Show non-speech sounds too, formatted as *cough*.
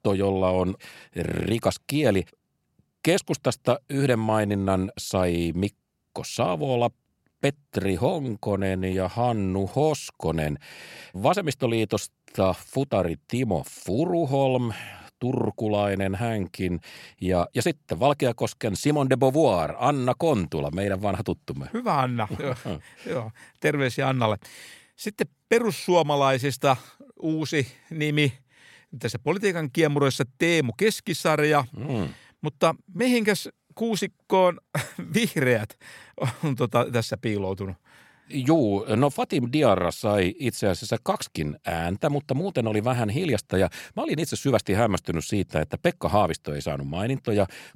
jolla on rikas kieli. Keskustasta yhden maininnan sai Mikko. Savola, Petri Honkonen ja Hannu Hoskonen. Vasemmistoliitosta Futari, Timo Furuholm, Turkulainen hänkin. Ja, ja sitten Valkeakosken Simon de Beauvoir, Anna Kontula, meidän vanha tuttumme. Hyvä Anna. *hah* jo, jo. Terveisiä Annalle. Sitten perussuomalaisista uusi nimi. Tässä politiikan kiemuroissa Teemu Keskisarja. Hmm. Mutta mihinkäs? kuusikkoon vihreät on tota tässä piiloutunut. Juu, no Fatim Diarra sai itse asiassa kaksikin ääntä, mutta muuten oli vähän hiljasta ja mä olin itse syvästi hämmästynyt siitä, että Pekka Haavisto ei saanut mainintoja,